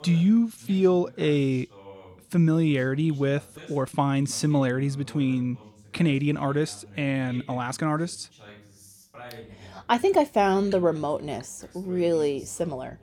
do you feel a familiarity with or find similarities between Canadian artists and Alaskan artists? I think I found the remoteness really similar